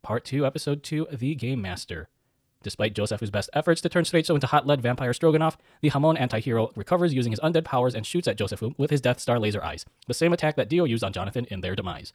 part two, episode two The Game Master. Despite Joseph's best efforts to turn so into hot lead vampire Stroganoff. The Hamon anti hero recovers using his undead powers and shoots at Josephu with his Death Star laser eyes, the same attack that Dio used on Jonathan in their demise.